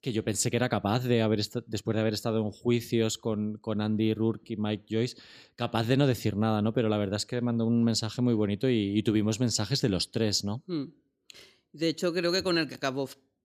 que yo pensé que era capaz de, haber est- después de haber estado en juicios con-, con Andy Rourke y Mike Joyce, capaz de no decir nada, ¿no? Pero la verdad es que mandó un mensaje muy bonito y, y tuvimos mensajes de los tres, ¿no? Hmm. De hecho, creo que con el que acabó